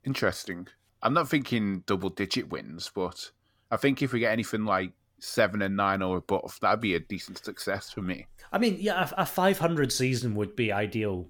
Interesting. I'm not thinking double digit wins, but I think if we get anything like seven and nine or above, that'd be a decent success for me. I mean, yeah, a 500 season would be ideal.